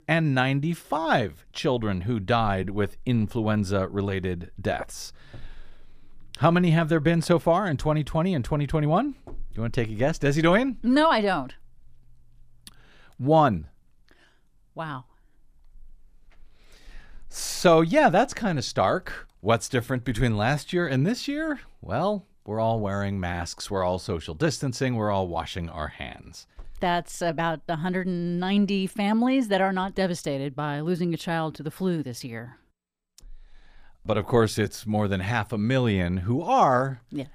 children who died with influenza related deaths. How many have there been so far in 2020 and 2021? You want to take a guess? Desi Doyen? No, I don't. One. Wow. So, yeah, that's kind of stark. What's different between last year and this year? Well, we're all wearing masks. We're all social distancing. We're all washing our hands. That's about 190 families that are not devastated by losing a child to the flu this year but of course it's more than half a million who are